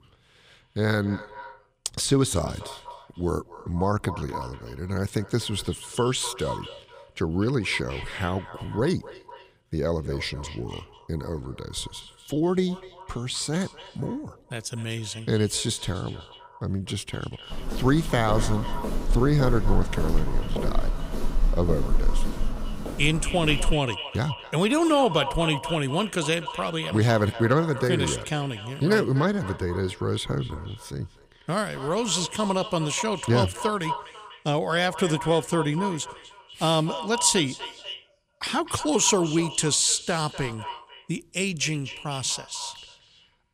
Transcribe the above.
And suicides were markedly elevated. And I think this was the first study to really show how great the elevations were in overdoses 40% more. That's amazing. And it's just terrible. I mean, just terrible. 3,300 North Carolinians died of overdoses. In 2020, yeah, and we don't know about 2021 because they probably haven't. We have We don't have the data. Finished yet. counting. Yet, you right? know, we might have the data. as Rose Hoban? Let's see. All right, Rose is coming up on the show 12:30, yeah. uh, or after the 12:30 news. Um, let's see, how close are we to stopping the aging process?